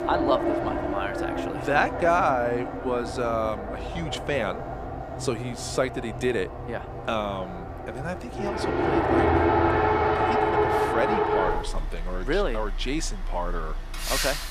I love this Michael Myers actually. That guy was um, a huge fan, so he cited that he did it. Yeah. Um, and then I think he also played like, I think he did like a Freddy part or something, or really, a, or a Jason part or. Okay.